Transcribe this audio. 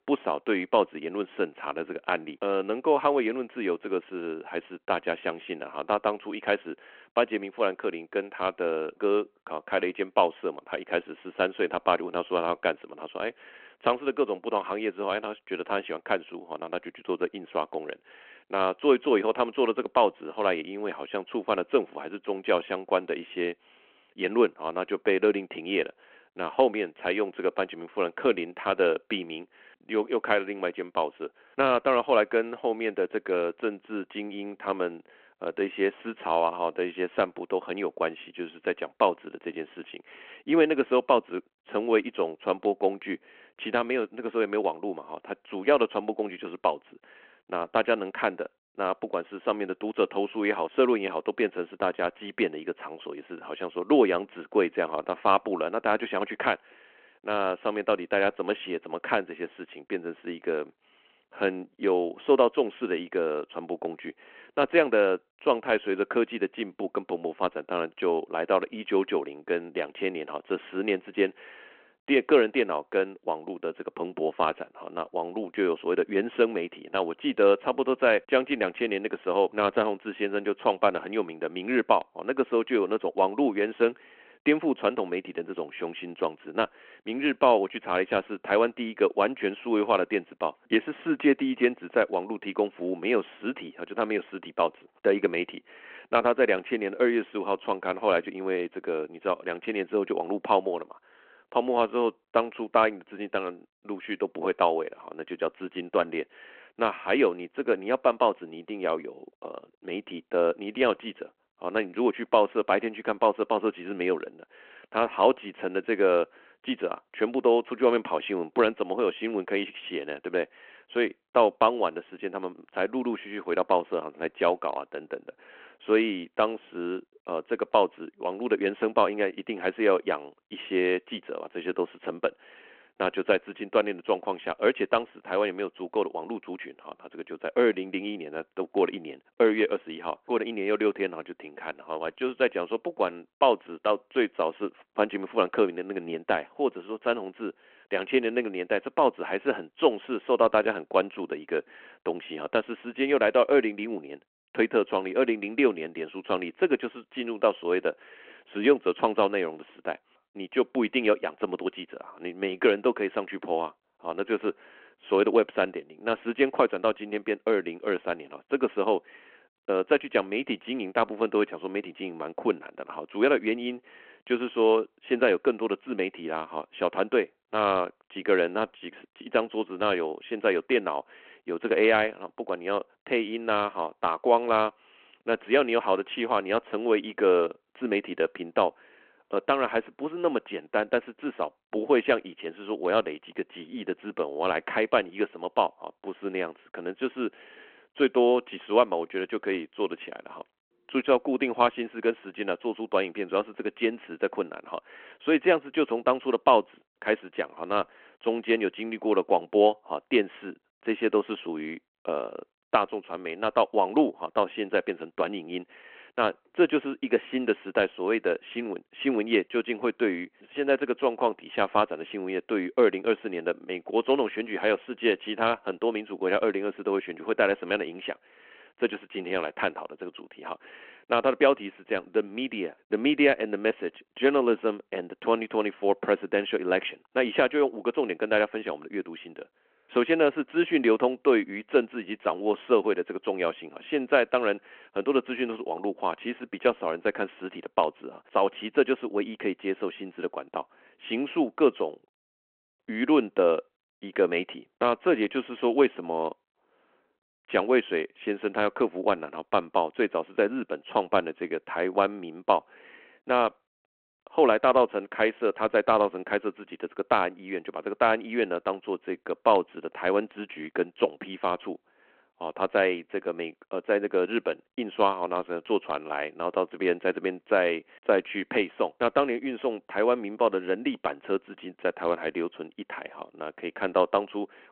不少对于报纸言论审查的这个案例。呃，能够捍卫言论自由，这个是还是大家相信的哈。那当初一开始，巴杰明富兰克林跟他的哥好开了一间报社嘛。他一开始十三岁，他爸就问他说他要干什么，他说哎，尝试了各种不同行业之后，哎，他觉得他很喜欢看书哈，那他就去做这印刷工人。那做一做以后，他们做了这个报纸，后来也因为好像触犯了政府还是宗教相关的一些言论啊，那就被勒令停业了。那后面才用这个班杰明夫人克林他的笔名，又又开了另外一间报社。那当然，后来跟后面的这个政治精英他们呃的一些思潮啊，哈的一些散布都很有关系，就是在讲报纸的这件事情。因为那个时候报纸成为一种传播工具，其他没有，那个时候也没有网络嘛，哈，它主要的传播工具就是报纸。那大家能看的。那不管是上面的读者投诉也好，社论也好，都变成是大家积变的一个场所，也是好像说洛阳纸贵这样哈，它发布了，那大家就想要去看，那上面到底大家怎么写，怎么看这些事情，变成是一个很有受到重视的一个传播工具。那这样的状态，随着科技的进步跟蓬勃发展，当然就来到了一九九零跟两千年哈，这十年之间。电个人电脑跟网络的这个蓬勃发展哈，那网络就有所谓的原生媒体。那我记得差不多在将近两千年那个时候，那张宏志先生就创办了很有名的《明日报》那个时候就有那种网络原生颠覆传统媒体的这种雄心壮志。那《明日报》我去查了一下，是台湾第一个完全数位化的电子报，也是世界第一间只在网络提供服务、没有实体哈，就它没有实体报纸的一个媒体。那他在两千年二月十五号创刊，后来就因为这个，你知道，两千年之后就网络泡沫了嘛。泡沫化之后，当初答应的资金当然陆续都不会到位了哈，那就叫资金断裂。那还有你这个你要办报纸，你一定要有呃媒体的，你一定要记者啊。那你如果去报社白天去看报社，报社其实没有人的，他好几层的这个记者啊，全部都出去外面跑新闻，不然怎么会有新闻可以写呢？对不对？所以到傍晚的时间，他们才陆陆续续回到报社啊，才交稿啊等等的。所以当时。呃，这个报纸网络的原生报应该一定还是要养一些记者吧，这些都是成本。那就在资金断裂的状况下，而且当时台湾也没有足够的网络族群哈、哦，那这个就在二零零一年呢，都过了一年，二月二十一号过了一年又六天，然、哦、后就停刊了。好、哦，就是在讲说，不管报纸到最早是潘金们富兰克林的那个年代，或者说詹宏志两千年那个年代，这报纸还是很重视、受到大家很关注的一个东西哈、哦。但是时间又来到二零零五年。推特创立，二零零六年，脸书创立，这个就是进入到所谓的使用者创造内容的时代，你就不一定要养这么多记者啊，你每个人都可以上去泼啊，好，那就是所谓的 Web 三点零。那时间快转到今天，变二零二三年了，这个时候，呃，再去讲媒体经营，大部分都会讲说媒体经营蛮困难的了，哈，主要的原因就是说现在有更多的自媒体啦，哈，小团队。那几个人，那几十一张桌子，那有现在有电脑，有这个 AI 啊，不管你要配音啦，哈，打光啦、啊，那只要你有好的企划，你要成为一个自媒体的频道，呃，当然还是不是那么简单，但是至少不会像以前是说我要累积个几亿的资本，我要来开办一个什么报啊，不是那样子，可能就是最多几十万吧，我觉得就可以做得起来了哈。就叫固定花心思跟时间来做出短影片，主要是这个坚持在困难哈，所以这样子就从当初的报纸。开始讲哈，那中间有经历过的广播哈、电视，这些都是属于呃大众传媒。那到网络哈，到现在变成短影音，那这就是一个新的时代。所谓的新闻新闻业究竟会对于现在这个状况底下发展的新闻业，对于二零二四年的美国总统选举，还有世界其他很多民主国家二零二四都会选举，会带来什么样的影响？这就是今天要来探讨的这个主题哈。那它的标题是这样：The media, the media and the message, journalism and the 2024 presidential election。那以下就用五个重点跟大家分享我们的阅读心得。首先呢，是资讯流通对于政治以及掌握社会的这个重要性哈，现在当然很多的资讯都是网络化，其实比较少人在看实体的报纸哈、啊，早期这就是唯一可以接受新知的管道，形塑各种舆论的一个媒体。那这也就是说，为什么？蒋渭水先生他要克服万难，哈，办报最早是在日本创办的这个《台湾民报》，那后来大道城开设，他在大道城开设自己的这个大安医院，就把这个大安医院呢当做这个报纸的台湾之局跟总批发处，哦，他在这个美呃，在这个日本印刷，哦，然后坐船来，然后到这边，在这边再再去配送。那当年运送《台湾民报》的人力板车，至今在台湾还留存一台，哈，那可以看到当初